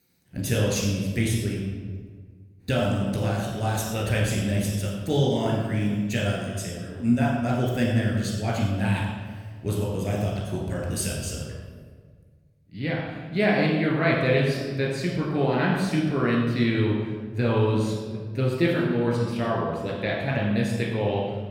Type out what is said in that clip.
until she's basically done the last last time she ignites it, it's a full on green jedi lightsaber and that that whole thing there just watching that was what was i thought the cool part of this episode yeah yeah and you're right that is that's super cool and i'm super into those those different lures in star wars like that kind of mystical